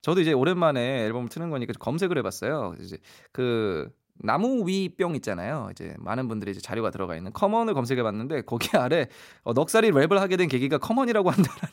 저도 이제 오랜만에 앨범 트는 거니까 검색을 해봤어요. 이제 그... 나무위병 있잖아요. 이제 많은 분들이 이제 자료가 들어가 있는 커먼을 검색해 봤는데 거기 아래 넉살이 랩을 하게 된 계기가 커먼이라고